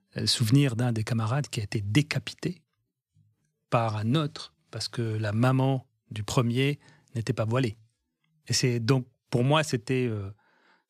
souvenir d'un des camarades qui a été décapité par un autre parce que la maman du premier n'était pas voilée et c'est donc pour moi c'était